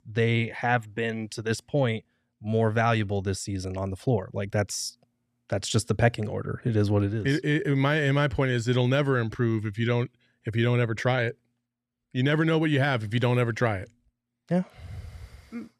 they have been to this point more valuable this season on the floor, like that's that's just the pecking order. It is what it is. It, it, it, my and my point is, it'll never improve if you don't if you don't ever try it. You never know what you have if you don't ever try it. Yeah,